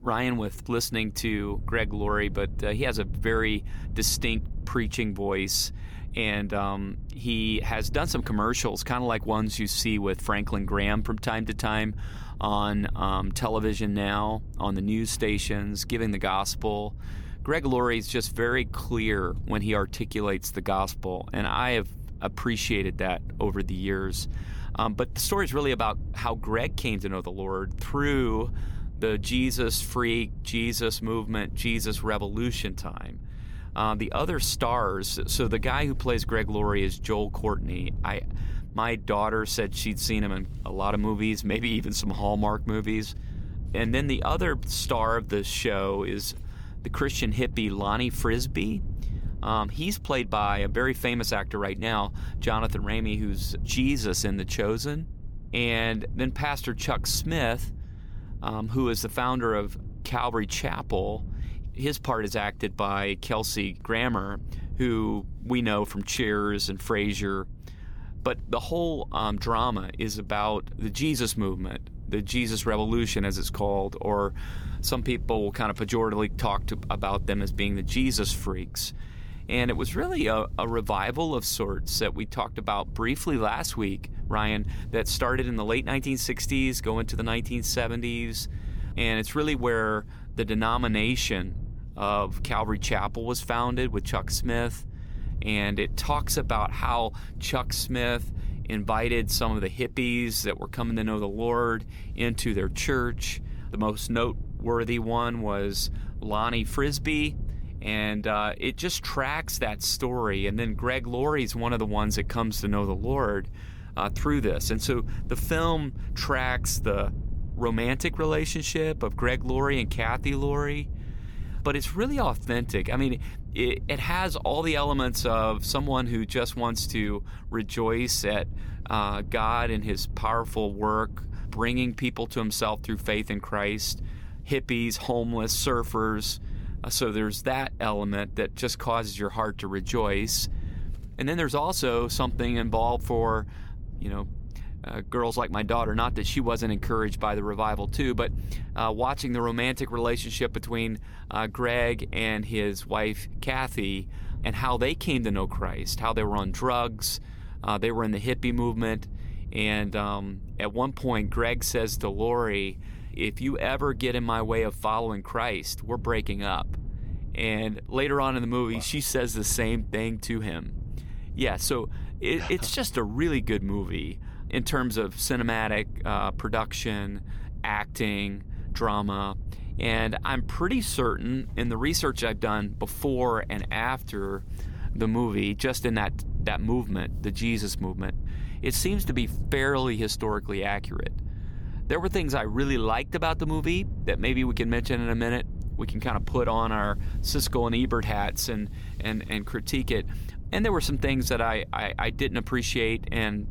Ryan, with listening to Greg Laurie, but uh, he has a very distinct. Preaching voice, and um, he has done some commercials, kind of like ones you see with Franklin Graham from time to time on um, television. Now on the news stations, giving the gospel, Greg Laurie is just very clear when he articulates the gospel, and I have appreciated that over the years. Um, but the story is really about how Greg came to know the Lord through the Jesus Freak, Jesus Movement, Jesus Revolution time. Uh, the other stars, so the guy who plays Greg Laurie is Joel Courtney. I, my daughter said she'd seen him in a lot of movies, maybe even some Hallmark movies. And then the other star of the show is the Christian hippie Lonnie Frisbee. Um, he's played by a very famous actor right now, Jonathan Ramey, who's Jesus in The Chosen. And then Pastor Chuck Smith, um, who is the founder of Calvary Chapel – his part is acted by Kelsey Grammer, who we know from Cheers and Frasier. But the whole um, drama is about the Jesus movement, the Jesus revolution, as it's called, or some people will kind of pejoratively talk to, about them as being the Jesus freaks. And it was really a, a revival of sorts that we talked about briefly last week, Ryan, that started in the late 1960s, go into the 1970s, and it's really where the denomination of Calvary Chapel was founded with Chuck Smith. And it talks about how Chuck Smith invited some of the hippies that were coming to know the Lord into their church. The most noteworthy one was Lonnie Frisbee. And uh, it just tracks that story. And then Greg Laurie is one of the ones that comes to know the Lord uh, through this. And so the film tracks the romantic relationship of Greg Laurie and Kathy Laurie. But it's really authentic. I mean, it, it has all the elements of someone who just wants to rejoice at uh, God and His powerful work, bringing people to Himself through faith in Christ hippies, homeless, surfers. Uh, so there's that element that just causes your heart to rejoice. And then there's also something involved for, you know. Uh, girls like my daughter, not that she wasn't encouraged by the revival too, but uh, watching the romantic relationship between uh, Greg and his wife, Kathy, and how they came to know Christ, how they were on drugs, uh, they were in the hippie movement. And um, at one point, Greg says to Lori, If you ever get in my way of following Christ, we're breaking up. And later on in the movie, wow. she says the same thing to him. Yeah, so it, yeah. it's just a really good movie. In terms of cinematic uh, production, acting, drama. And I'm pretty certain, in the research I've done before and after the movie, just in that, that movement, the Jesus movement, it seems to be fairly historically accurate. There were things I really liked about the movie that maybe we can mention in a minute. We can kind of put on our Siskel and Ebert hats and, and, and critique it. And there were some things that I, I, I didn't appreciate and